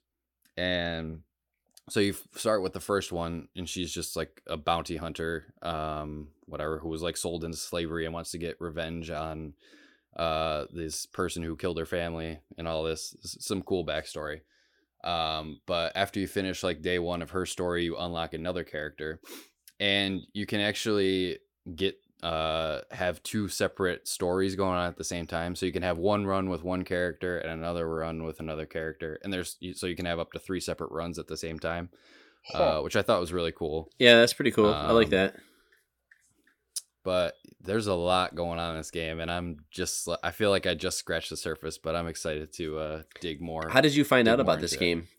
And so you start with the first one, and she's just like a bounty hunter, um, whatever, who was like sold into slavery and wants to get revenge on uh, this person who killed her family and all this. this some cool backstory. Um, but after you finish like day one of her story, you unlock another character, and you can actually get uh have two separate stories going on at the same time so you can have one run with one character and another run with another character and there's so you can have up to three separate runs at the same time uh oh. which i thought was really cool yeah that's pretty cool um, i like that but there's a lot going on in this game and i'm just i feel like i just scratched the surface but i'm excited to uh dig more how did you find out about this game it.